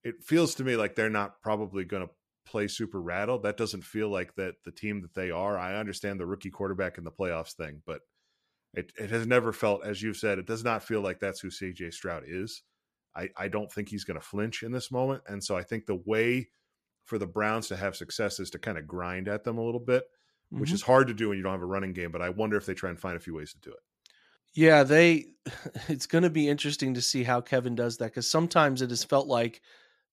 it feels to me like they're not probably gonna play super rattled. That doesn't feel like that the team that they are. I understand the rookie quarterback in the playoffs thing, but it it has never felt, as you've said, it does not feel like that's who CJ Stroud is. I, I don't think he's gonna flinch in this moment. And so I think the way for the Browns to have successes to kind of grind at them a little bit, which mm-hmm. is hard to do when you don't have a running game. But I wonder if they try and find a few ways to do it. Yeah, they. It's going to be interesting to see how Kevin does that because sometimes it has felt like